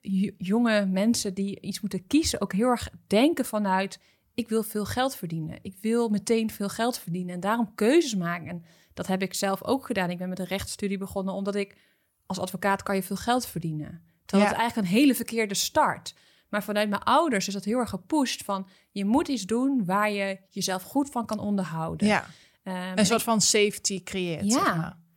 jonge mensen die iets moeten kiezen ook heel erg denken vanuit: ik wil veel geld verdienen, ik wil meteen veel geld verdienen en daarom keuzes maken. En dat heb ik zelf ook gedaan. Ik ben met een rechtsstudie begonnen omdat ik als advocaat kan je veel geld verdienen. Dat ja. was eigenlijk een hele verkeerde start. Maar vanuit mijn ouders is dat heel erg gepusht van: je moet iets doen waar je jezelf goed van kan onderhouden. Ja. Um, een en soort ik, van safety create. Ja.